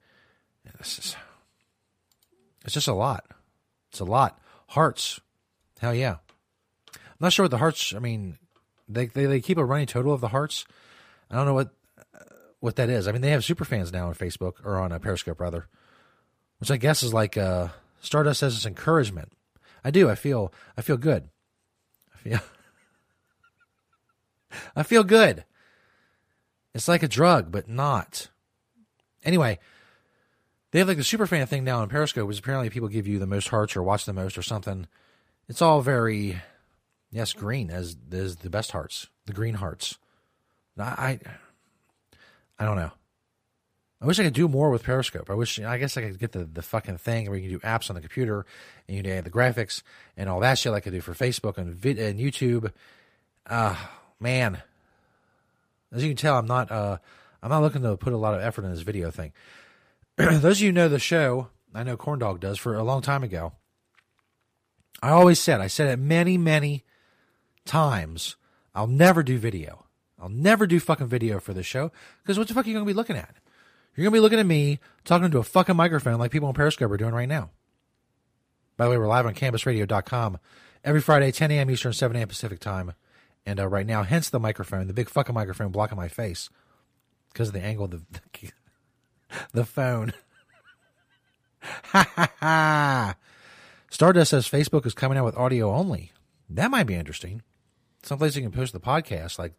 This is, its just a lot. It's a lot. Hearts, hell yeah. I'm not sure what the hearts. I mean, they, they, they keep a running total of the hearts. I don't know what what that is. I mean, they have superfans now on Facebook or on a Periscope, rather, which I guess is like uh, Stardust says, it's encouragement. I do. I feel. I feel good. I feel. I feel good. It's like a drug, but not. Anyway, they have like a super fan thing now on Periscope. Is apparently people give you the most hearts or watch the most or something. It's all very, yes, green as as the best hearts, the green hearts. I. I, I don't know. I wish I could do more with periscope. I wish I guess I could get the, the fucking thing where you can do apps on the computer and you can have the graphics and all that shit like I could do for Facebook and, Vi- and YouTube. Ah, uh, man. As you can tell I'm not uh I'm not looking to put a lot of effort in this video thing. Those of you who know the show, I know Corndog does for a long time ago. I always said, I said it many, many times. I'll never do video. I'll never do fucking video for this show because what the fuck are you going to be looking at? You're going to be looking at me talking to a fucking microphone like people on Periscope are doing right now. By the way, we're live on campusradio.com every Friday, 10 a.m. Eastern, 7 a.m. Pacific time. And uh, right now, hence the microphone, the big fucking microphone blocking my face because of the angle of the, the, the phone. Stardust says Facebook is coming out with audio only. That might be interesting. Some place you can post the podcast like,